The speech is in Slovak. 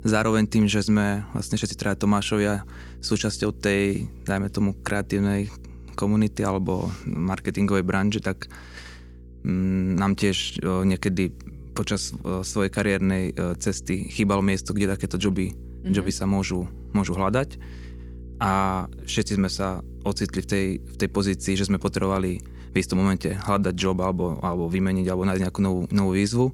Zároveň tým, že sme vlastne všetci teda Tomášovia súčasťou tej, dajme tomu, kreatívnej komunity alebo marketingovej branže, tak nám tiež niekedy počas svojej kariérnej cesty chýbalo miesto, kde takéto joby, mm. joby sa môžu, môžu hľadať a všetci sme sa ocitli v tej, v tej pozícii, že sme potrebovali v istom momente hľadať job alebo, alebo vymeniť alebo nájsť nejakú novú, novú výzvu.